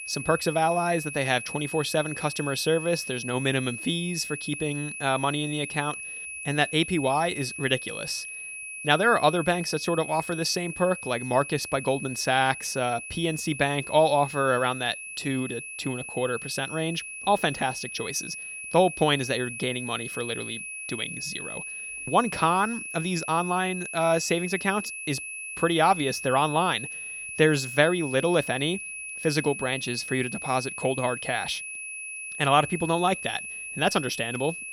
Some perks of allies that they have 24/7 customer service. There's no minimum fees for keeping uh, money in the account, and that APY is ridiculous. Now there are other banks that sort of offer the same perk, like Marcus by Goldman Sachs, uh, PNC Bank, all offer around that two to two and a quarter percent range. All fantastic choices. The whole point is that you're gaining money for literally doing zero. One con of these online uh, savings accounts is pretty obvious. They're online. There's very little, if any. Physical branches for you to deposit cold hard cash. And a lot of people don't like that. And that's understandable.